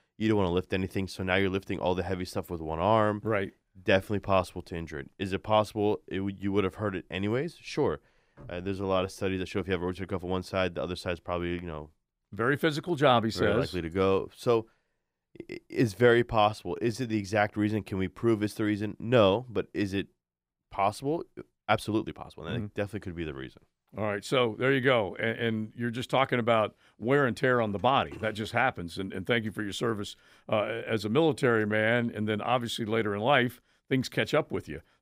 you don't want to lift anything so now you're lifting all the heavy stuff with one arm right definitely possible to injure it is it possible it w- you would have hurt it anyways sure uh, there's a lot of studies that show if you have a rotator cuff on one side the other side is probably you know very physical job he says likely to go so it's very possible is it the exact reason can we prove it's the reason no but is it possible absolutely possible and mm-hmm. think definitely could be the reason all right so there you go and, and you're just talking about wear and tear on the body that just happens and, and thank you for your service uh, as a military man and then obviously later in life things catch up with you